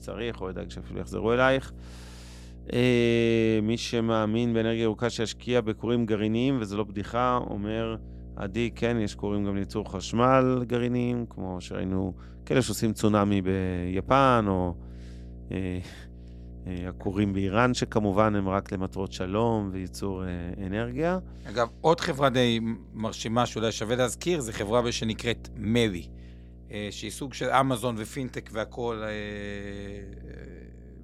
או אדייק שאפילו יחזרו אלייך. מי שמאמין באנרגיה ירוקה שישקיעה בקוראים גרעיניים, וזו לא בדיחה, אומר, עדי, כן, יש קוראים גם לייצור חשמל גרעיניים, כמו שראינו כאלה שעושים צונאמי ביפן, או... הקוראים באיראן, שכמובן הם רק למטרות שלום וייצור אנרגיה. אגב, עוד חברה די מרשימה שאולי שווה להזכיר, זו חברה שנקראת מלי, שהיא סוג של אמזון ופינטק והכול,